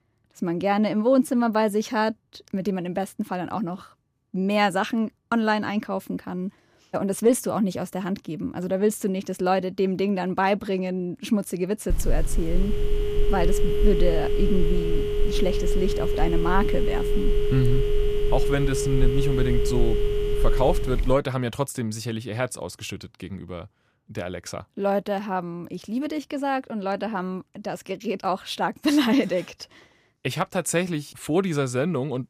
Das man gerne im Wohnzimmer bei sich hat, mit dem man im besten Fall dann auch noch mehr Sachen online einkaufen kann. Und das willst du auch nicht aus der Hand geben. Also, da willst du nicht, dass Leute dem Ding dann beibringen, schmutzige Witze zu erzählen, weil das würde irgendwie ein schlechtes Licht auf deine Marke werfen. Mhm. Auch wenn das nicht unbedingt so verkauft wird, Leute haben ja trotzdem sicherlich ihr Herz ausgeschüttet gegenüber der Alexa. Leute haben ich liebe dich gesagt und Leute haben das Gerät auch stark beleidigt. Ich habe tatsächlich vor dieser Sendung und